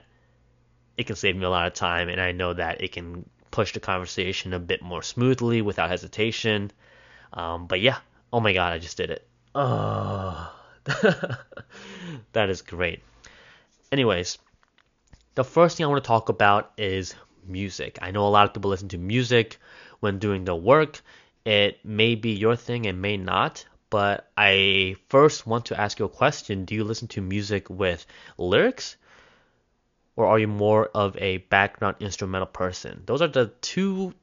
it can save me a lot of time and I know that it can push the conversation a bit more smoothly without hesitation. Um, but yeah, oh my God, I just did it. Oh. that is great. Anyways, the first thing I want to talk about is music. I know a lot of people listen to music when doing the work. It may be your thing, it may not, but I first want to ask you a question Do you listen to music with lyrics? or are you more of a background instrumental person those are the two